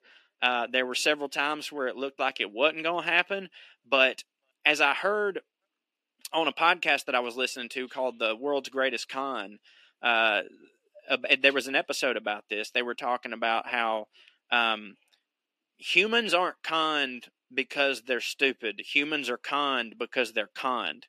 Uh, there were several times where it looked like it wasn't going to happen. But as I heard on a podcast that I was listening to called The World's Greatest Con, uh, a, a, there was an episode about this. They were talking about how um, humans aren't conned because they're stupid, humans are conned because they're conned